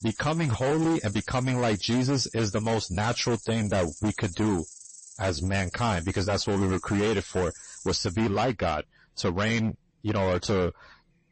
becoming holy and becoming like Jesus is the most natural thing that we could do. As mankind, because that's what we were created for, was to be like God, to reign, you know, or to